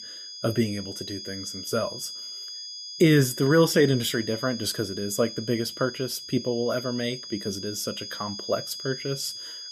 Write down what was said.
of being able to do things themselves. Is the real estate industry different just because it is like the biggest purchase people will ever make? Because it is such a complex purchase?